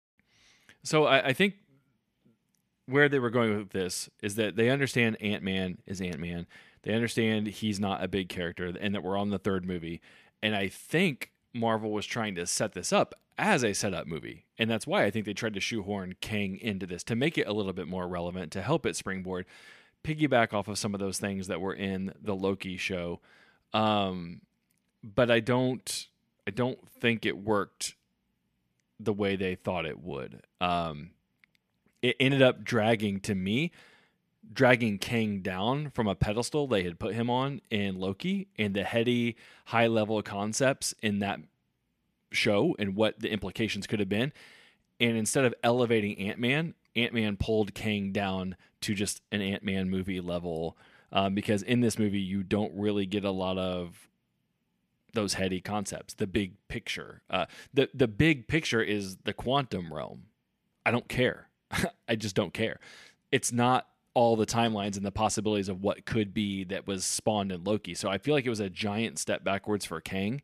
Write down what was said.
So I, I think where they were going with this is that they understand Ant Man is Ant Man. They understand he's not a big character and that we're on the third movie. And I think Marvel was trying to set this up as a setup movie. And that's why I think they tried to shoehorn Kang into this to make it a little bit more relevant to help it springboard piggyback off of some of those things that were in the Loki show. Um but I don't I don't think it worked the way they thought it would. Um it ended up dragging to me, dragging Kang down from a pedestal they had put him on in Loki and the heady, high level concepts in that show and what the implications could have been. And instead of elevating Ant Man, Ant Man pulled Kang down to just an Ant-Man movie level. Um, because in this movie you don't really get a lot of those heady concepts, the big picture. Uh, the the big picture is the quantum realm. I don't care. I just don't care. It's not all the timelines and the possibilities of what could be that was spawned in Loki. So I feel like it was a giant step backwards for Kang,